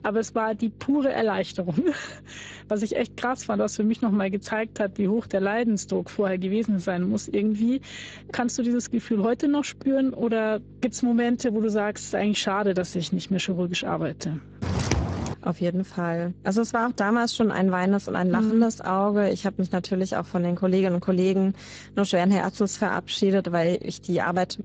Aber es war die pure Erleichterung, was ich echt krass fand, was für mich nochmal gezeigt hat, wie hoch der Leidensdruck vorher gewesen sein muss irgendwie. Kannst du dieses Gefühl heute noch spüren oder gibt es Momente, wo du sagst, es ist eigentlich schade, dass ich nicht mehr chirurgisch arbeite? Auf jeden Fall. Also es war auch damals schon ein weines und ein lachendes Auge. Ich habe mich natürlich auch von den Kolleginnen und Kollegen nur schweren Herzens verabschiedet, weil ich die Arbeit